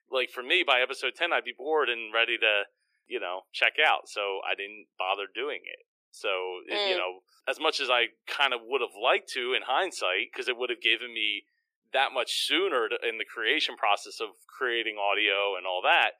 like for me, by episode 10, I'd be bored and ready to, you know, check out. So I didn't bother doing it. So, it, mm. you know, as much as I kind of would have liked to in hindsight, cause it would have given me that much sooner to, in the creation process of creating audio and all that.